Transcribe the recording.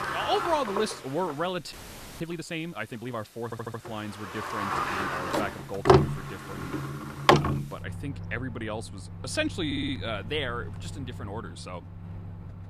overall, the lists were relatively the same. I think believe our fourth lines were different, and our backup goaltenders were different, um, but I think everybody else was essentially uh, there, just in different orders. So.